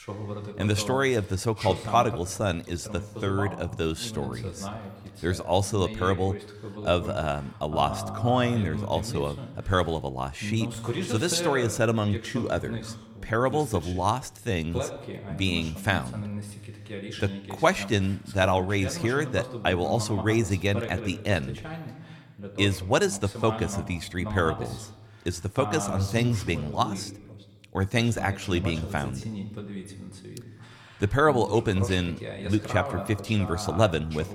And the story of the so called prodigal son is the third of those stories. There's also a parable. Of um, a lost coin. There's also a, a parable of a lost sheep. So, this story is set among two others parables of lost things being found. The question that I'll raise here, that I will also raise again at the end, is what is the focus of these three parables? Is the focus on things being lost or things actually being found? The parable opens in Luke chapter 15, verse 11, with.